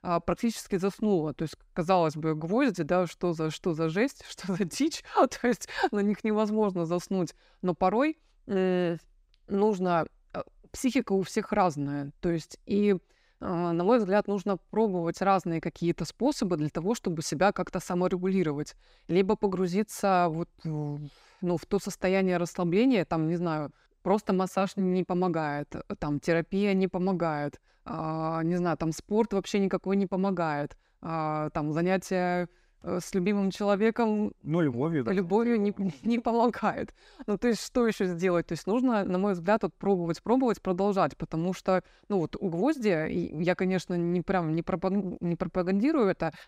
а, практически заснула. То есть казалось бы гвозди, да, что за что за жесть, что за дичь. то есть на них невозможно заснуть. Но порой нужно психика у всех разная, то есть и на мой взгляд, нужно пробовать разные какие-то способы для того, чтобы себя как-то саморегулировать. Либо погрузиться вот, ну, в то состояние расслабления, там, не знаю, просто массаж не помогает, там терапия не помогает, а, не знаю, там спорт вообще никакой не помогает, а, там занятия с любимым человеком, но его любовью не, не помогает. Ну, то есть что еще сделать? То есть нужно, на мой взгляд, вот, пробовать, пробовать, продолжать, потому что, ну, вот у гвозди, я, конечно, не прям не пропагандирую это,